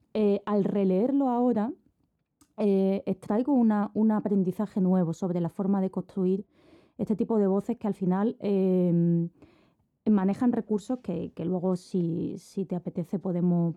eh, al releerlo ahora... Extraigo eh, un aprendizaje nuevo sobre la forma de construir este tipo de voces que al final eh, manejan recursos que, que luego si, si te apetece podemos,